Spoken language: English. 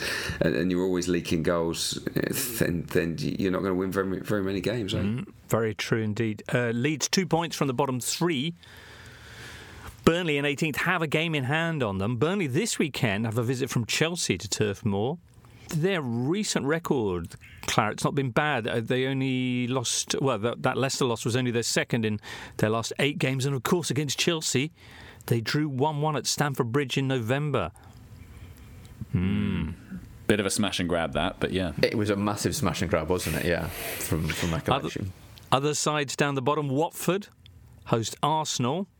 and you're always leaking goals, then then you're not going to win very, very many games. Aren't mm. Very true indeed. Uh, Leeds, two points from the bottom three. Burnley in 18th have a game in hand on them. Burnley this weekend have a visit from Chelsea to Turf Moor. Their recent record, Clare, it's not been bad. They only lost, well, that Leicester loss was only their second in their last eight games. And of course, against Chelsea, they drew 1 1 at Stamford Bridge in November. Hmm. Bit of a smash and grab, that, but yeah. It was a massive smash and grab, wasn't it? Yeah. From, from that collection. Other, other sides down the bottom Watford host Arsenal.